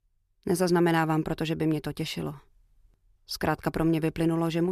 Nezaznamenávám, protože by mě to těšilo. Zkrátka pro mě vyplynulo, že